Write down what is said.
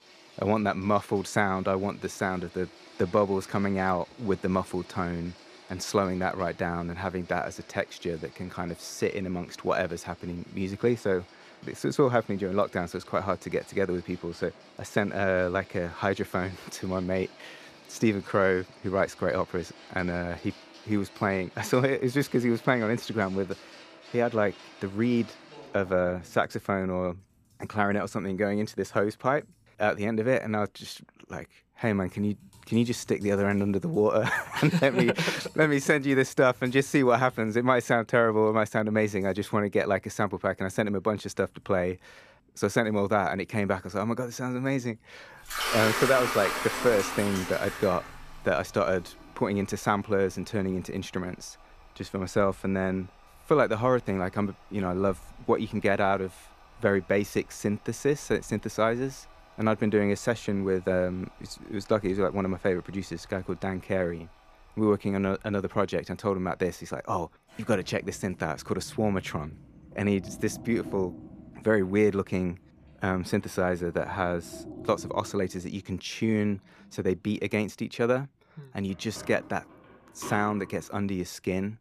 I want that muffled sound. I want the sound of the the bubbles coming out with the muffled tone and slowing that right down and having that as a texture that can kind of sit in amongst whatever's happening musically. So this, it's all happening during lockdown, so it's quite hard to get together with people. So I sent a, like a hydrophone to my mate, Stephen Crow, who writes great operas. And uh, he, he was playing, I saw it, it was just because he was playing on Instagram with, he had like the reed of a saxophone or a clarinet or something going into this hose pipe at the end of it. And I was just like, hey man, can you, can you just stick the other end under the water and let me let me send you this stuff and just see what happens? It might sound terrible. It might sound amazing. I just want to get like a sample pack. And I sent him a bunch of stuff to play. So I sent him all that, and it came back. I was like, Oh my god, this sounds amazing! Uh, so that was like the first thing that I'd got that I started putting into samplers and turning into instruments just for myself. And then, feel like the horror thing. Like I'm, you know, I love what you can get out of very basic synthesis and so synthesizers. And I'd been doing a session with, um, it, was, it was lucky, he was like one of my favorite producers, a guy called Dan Carey. We were working on a, another project, and I told him about this. He's like, oh, you've got to check this synth out. It's called a Swarmatron. And he's this beautiful, very weird looking um, synthesizer that has lots of oscillators that you can tune so they beat against each other. Hmm. And you just get that sound that gets under your skin.